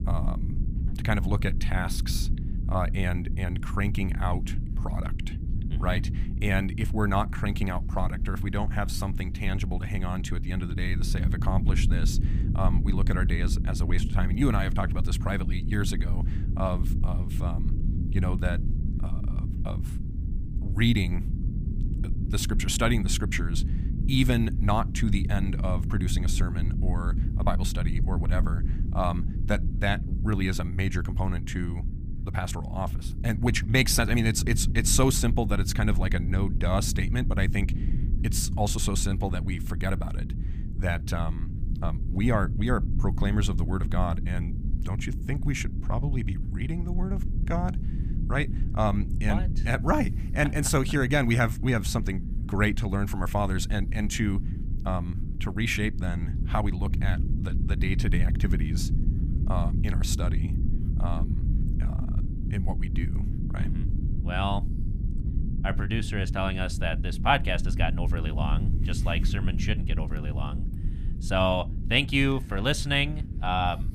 um, to kind of look at tasks uh, and and cranking out product Mm-hmm. Right, and if we're not cranking out product, or if we don't have something tangible to hang on to at the end of the day to say I've accomplished this, um, we look at our day as, as a waste of time. And you and I have talked about this privately years ago of of um, you know that uh, of, of reading the scriptures, studying the scriptures, even not to the end of producing a sermon or a Bible study or whatever. Um, that that really is a major component to the pastoral office and which makes sense. I mean, it's, it's, it's so simple that it's kind of like a no duh statement, but I think it's also so simple that we forget about it, that, um, um we are, we are proclaimers of the word of God. And don't you think we should probably be reading the word of God? Right. Um, and what? At, right. And, and so here again, we have, we have something great to learn from our fathers and, and to, um, to reshape then how we look at the, the day-to-day activities, uh, in our study. Um, uh, in what we do, right? Mm-hmm. Well, our producer is telling us that this podcast has gotten overly long, just like sermons shouldn't get overly long. So, thank you for listening. Um,